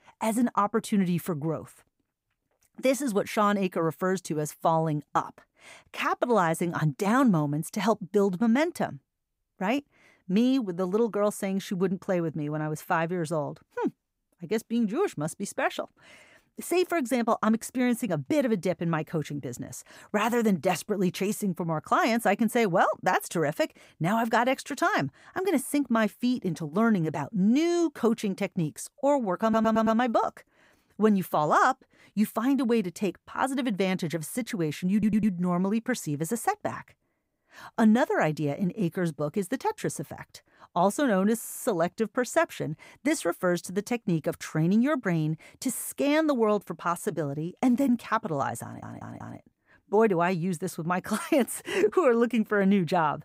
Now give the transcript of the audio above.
as an opportunity for growth. This is what Sean Aker refers to as falling up, capitalizing on down moments to help build momentum, right? Me with the little girl saying she wouldn't play with me when I was five years old. Hmm, I guess being Jewish must be special. Say, for example, I'm experiencing a bit of a dip in my coaching business. Rather than desperately chasing for more clients, I can say, well, that's terrific. Now I've got extra time. I'm going to sink my feet into learning about new coaching techniques or work on my book. When you fall up, you find a way to take positive advantage of a situation you'd normally perceive as a setback. Another idea in Aker's book is the Tetris effect, also known as selective perception. This refers to the technique of training your brain to scan the world for possibility and then capitalize on it. Boy, do I use this with my clients who are looking for a new job.